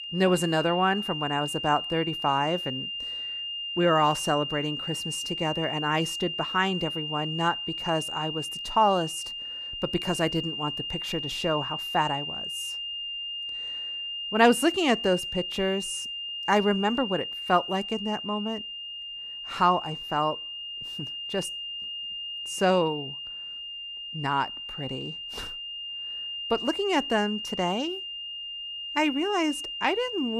there was another one from when I was about 35 and we were all celebrating Christmas together, and I stood behind everyone, not because I was the tallest, but because I didn't want the picture to show how fat I was. When I was looking at those pictures, I remember what it felt like in that moment. How I felt just so not pretty. But looking at them today, I realized I didn't